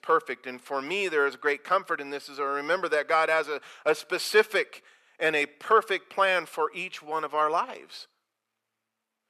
perfect and for me there is great comfort in this is that I remember that god has a, a specific and a perfect plan for each one of our lives